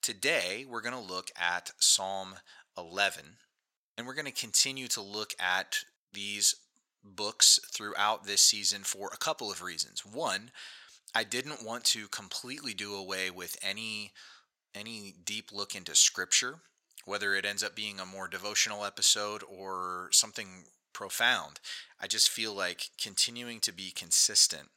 today we're going to look at Psalm 11 and we're going to continue to look at these books throughout this season for a couple of reasons. One, I didn't want to completely do away with any. Any deep look into scripture, whether it ends up being a more devotional episode or something profound, I just feel like continuing to be consistent